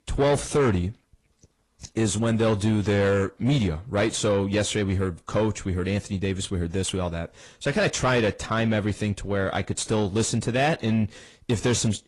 is when they'll do their media, right? So yesterday we heard Coach, we heard Anthony Davis, we heard this, we heard all that. So I kind of try to time everything to where I could still listen to that and if there's some